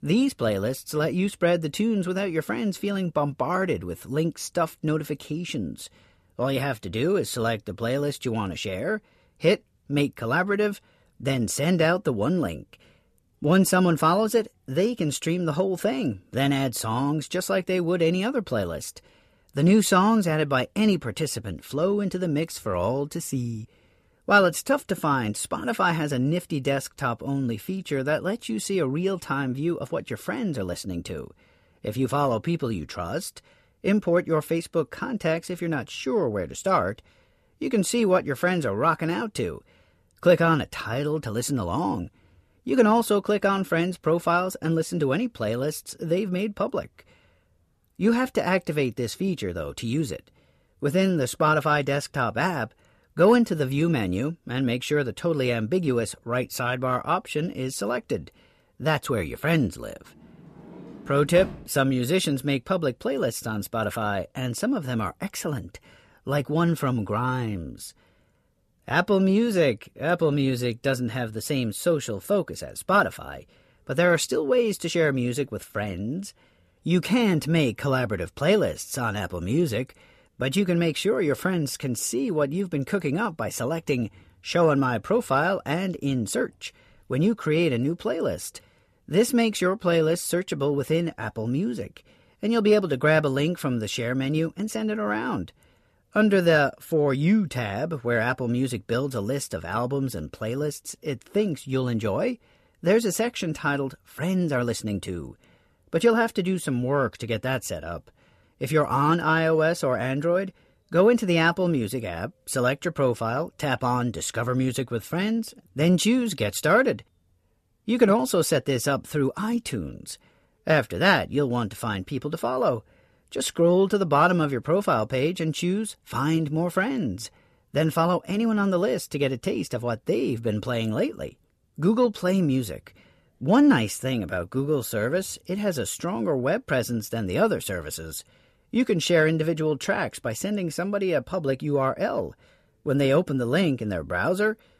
these playlists let you spread the tunes without your friends feeling bombarded with link stuffed notifications. All you have to do is select the playlist you want to share, hit Make Collaborative, then send out the one link. Once someone follows it, they can stream the whole thing, then add songs just like they would any other playlist. The new songs added by any participant flow into the mix for all to see. While it's tough to find, Spotify has a nifty desktop only feature that lets you see a real time view of what your friends are listening to. If you follow people you trust, Import your Facebook contacts if you're not sure where to start. You can see what your friends are rocking out to. Click on a title to listen along. You can also click on friends' profiles and listen to any playlists they've made public. You have to activate this feature, though, to use it. Within the Spotify desktop app, go into the View menu and make sure the totally ambiguous right sidebar option is selected. That's where your friends live. Pro tip Some musicians make public playlists on Spotify, and some of them are excellent, like one from Grimes. Apple Music. Apple Music doesn't have the same social focus as Spotify, but there are still ways to share music with friends. You can't make collaborative playlists on Apple Music, but you can make sure your friends can see what you've been cooking up by selecting Show on My Profile and In Search. When you create a new playlist, this makes your playlist searchable within Apple Music, and you'll be able to grab a link from the Share menu and send it around. Under the For You tab, where Apple Music builds a list of albums and playlists it thinks you'll enjoy, there's a section titled Friends Are Listening To. But you'll have to do some work to get that set up. If you're on iOS or Android, go into the Apple Music app, select your profile, tap on Discover Music with Friends, then choose Get Started you can also set this up through itunes after that you'll want to find people to follow just scroll to the bottom of your profile page and choose find more friends then follow anyone on the list to get a taste of what they've been playing lately google play music one nice thing about google's service it has a stronger web presence than the other services you can share individual tracks by sending somebody a public url when they open the link in their browser